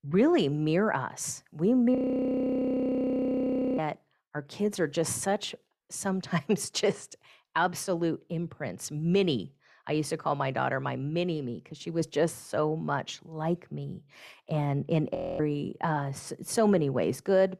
really mirror us we mirror yet our kids are just such sometimes just absolute imprints mini i used to call my daughter my mini me because she was just so much like me and in every uh, so many ways good